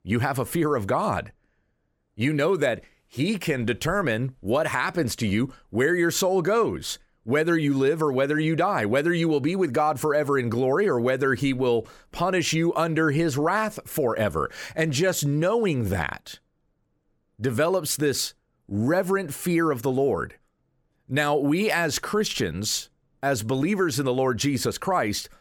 you have a fear of God. You know that He can determine what happens to you, where your soul goes. Whether you live or whether you die, whether you will be with God forever in glory or whether He will punish you under His wrath forever. And just knowing that develops this reverent fear of the Lord. Now, we as Christians, as believers in the Lord Jesus Christ,